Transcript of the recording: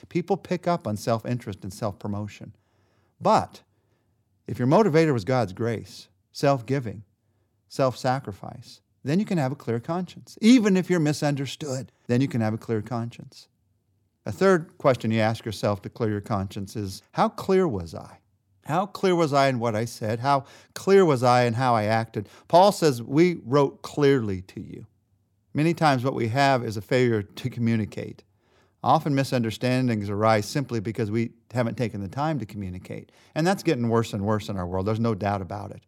People pick up on self interest and self promotion. But if your motivator was God's grace, self giving, self sacrifice, then you can have a clear conscience. Even if you're misunderstood, then you can have a clear conscience. A third question you ask yourself to clear your conscience is how clear was I? How clear was I in what I said? How clear was I in how I acted? Paul says, We wrote clearly to you. Many times, what we have is a failure to communicate. Often, misunderstandings arise simply because we haven't taken the time to communicate. And that's getting worse and worse in our world. There's no doubt about it.